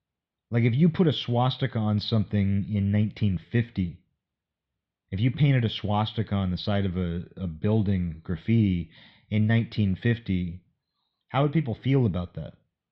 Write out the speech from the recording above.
like if you put a swastika on something in 1950 if you painted a swastika on the side of a, a building graffiti in 1950 how would people feel about that